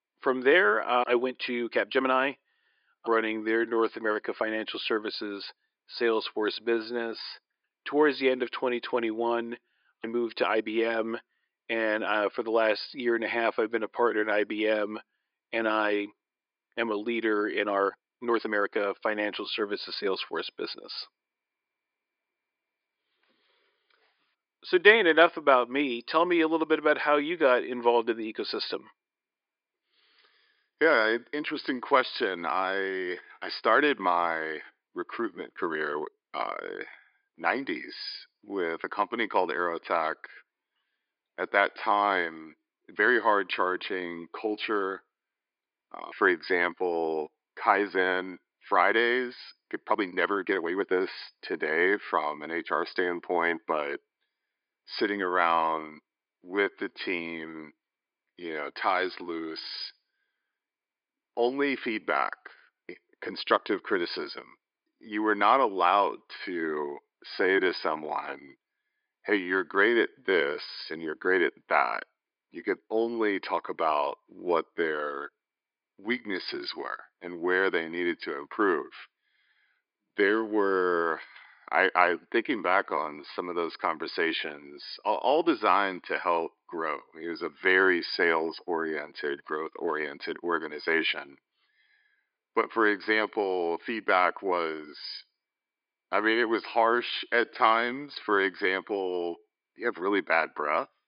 From there, uh, I went to Cap Gemini, running their North America financial services Salesforce business. Towards the end of 2021, I moved to IBM, and uh, for the last year and a half, I've been a partner in IBM, and I am a leader in our North America financial services Salesforce business. So, Dane, enough about me. Tell me a little bit about how you got involved in the ecosystem. Yeah, interesting question. I I started my recruitment career uh nineties with a company called AeroTech. At that time, very hard charging culture. Uh, for example, Kaizen Fridays could probably never get away with this today from an HR standpoint, but sitting around with the team. You know, ties loose, only feedback, constructive criticism. You were not allowed to say to someone, hey, you're great at this and you're great at that. You could only talk about what their weaknesses were and where they needed to improve. There were. I'm thinking back on some of those conversations, all, all designed to help grow. I mean, it was a very sales oriented, growth oriented organization. But for example, feedback was, I mean, it was harsh at times. For example, you have really bad breath,